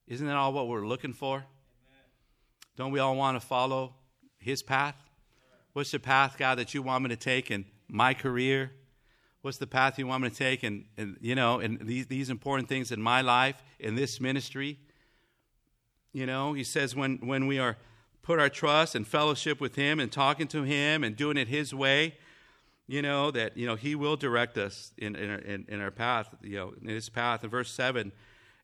Isn't that all what we're looking for? Don't we all want to follow his path? What's the path, God, that you want me to take in my career? What's the path you want me to take, and, and you know, and these, these important things in my life, in this ministry. You know, he says when when we are put our trust and fellowship with him, and talking to him, and doing it his way, you know that you know he will direct us in in our, in, in our path, you know, in his path. In verse seven,